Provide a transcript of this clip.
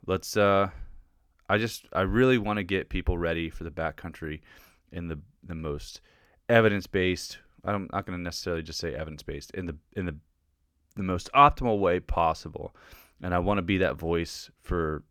Let's. Uh, I just I really want to get people ready for the backcountry in the the most evidence based. I'm not going to necessarily just say evidence based in the in the the most optimal way possible and i want to be that voice for